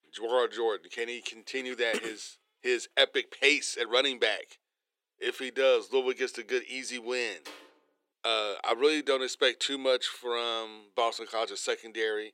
Jorard Jordan. Can he continue that his his epic pace at running back? If he does, Louisville gets a good, easy win. Uh, I really don't expect too much from Boston College of secondary.